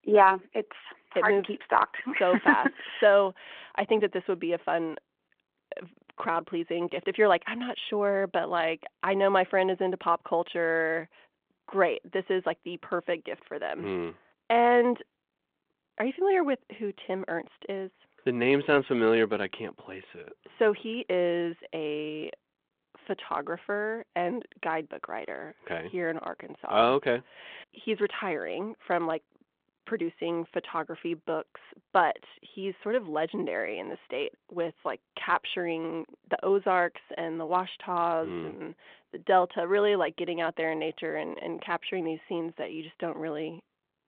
Yeah, it's it hard moves to keep so fast. So I think that this would be a fun crowd pleasing gift if you're like, I'm not sure, but like I know my friend is into pop culture. Great. This is like the perfect gift for them. Hmm. And are you familiar with who Tim Ernst is? The name sounds familiar, but I can't place it. So he is a photographer and guidebook writer okay. here in Arkansas. Oh, okay. He's retiring from like. Producing photography books, but he's sort of legendary in the state with like capturing the Ozarks and the Washtaws mm. and the Delta, really like getting out there in nature and, and capturing these scenes that you just don't really